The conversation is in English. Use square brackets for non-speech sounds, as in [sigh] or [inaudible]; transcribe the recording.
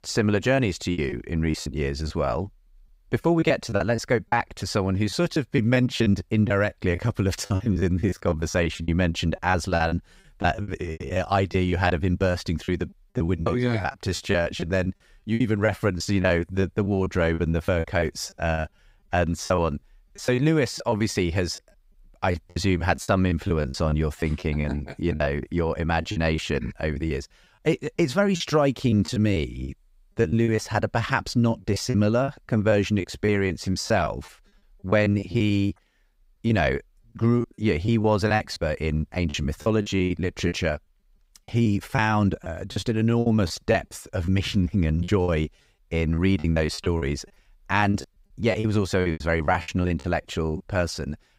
similar journeys to you in recent years as well before we get to that let's go back to someone who's sort of been mentioned indirectly a couple of times in this conversation you mentioned aslan that idea you had of him bursting through the, the windows oh, yeah. of the Baptist church. And then you even referenced, you know, the, the wardrobe and the fur coats uh, and so on. So Lewis obviously has, I presume, had some influence on your thinking and, [laughs] you know, your imagination over the years. It, it's very striking to me that Lewis had a perhaps not dissimilar conversion experience himself when he, you know, Grew, yeah, he was an expert in ancient mythology, literature. He found uh, just an enormous depth of missioning and joy in reading those stories. And yet he was also he was a very rational, intellectual person.